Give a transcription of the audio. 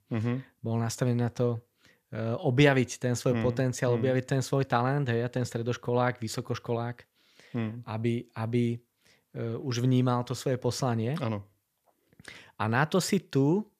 mm -hmm. bol nastavený na to. Objaviť ten svoj hmm, potenciál, hmm. objaviť ten svoj talent, hej ten stredoškolák, vysokoškolák, hmm. aby, aby už vnímal to svoje poslanie. Ano. A na to si tu,